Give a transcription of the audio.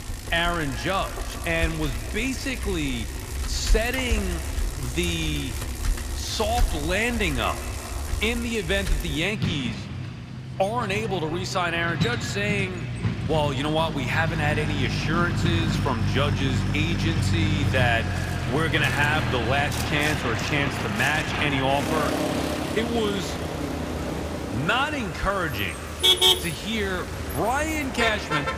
Aaron Judge and was basically setting the soft landing up in the event that the Yankees. Aren't able to re sign Aaron Judge saying, Well, you know what? We haven't had any assurances from Judge's agency that we're going to have the last chance or a chance to match any offer. It was not encouraging to hear Brian Cashman,